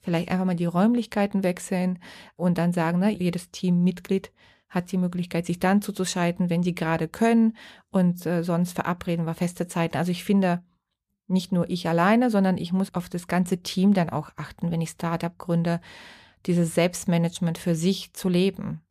vielleicht einfach mal die Räumlichkeiten wechseln und dann sagen ne, jedes Teammitglied hat die Möglichkeit sich dann zuzuschalten wenn sie gerade können und äh, sonst verabreden wir feste Zeiten also ich finde nicht nur ich alleine sondern ich muss auf das ganze Team dann auch achten wenn ich Startup gründe dieses Selbstmanagement für sich zu leben